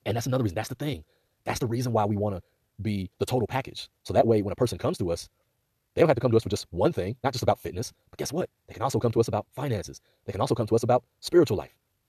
And that's another reason. That's the thing. That's the reason why we want to be the total package. So that way when a person comes to us, they don't have to come to us for just one thing, not just about fitness, but guess what? They can also come to us about finances. They can also come to us about spiritual life.